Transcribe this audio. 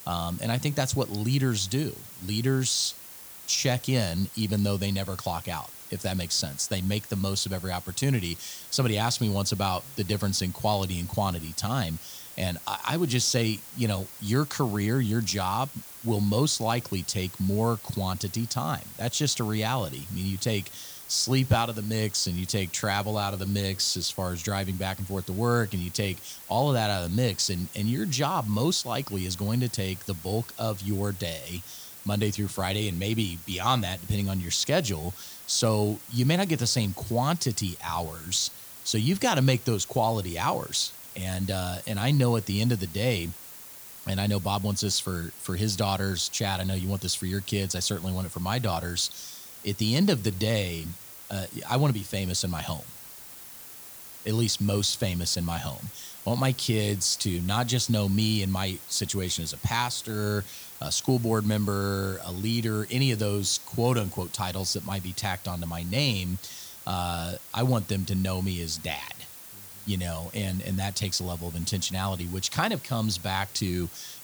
um, and i think that's what leaders do leaders Check in even though they never clock out, if that makes sense. They make the most of every opportunity. Somebody asked me once about the difference in quality and quantity time. And I would just say, you know, your career, your job, Will most likely take more quantity time. That's just a reality. I mean, you take sleep out of the mix, and you take travel out of the mix, as far as driving back and forth to work, and you take all of that out of the mix, and and your job most likely is going to take the bulk of your day, Monday through Friday, and maybe beyond that, depending on your schedule. So you may not get the same quantity hours. So you've got to make those quality hours. And uh, and I know at the end of the day. And I know Bob wants this for, for his daughters. Chad, I know you want this for your kids. I certainly want it for my daughters. At the end of the day, uh, I want to be famous in my home, at least most famous in my home. I want my kids to not just know me in my situation as a pastor, a school board member, a leader, any of those quote unquote titles that might be tacked onto my name. Uh, I want them to know me as dad you know and and that takes a level of intentionality which kind of comes back to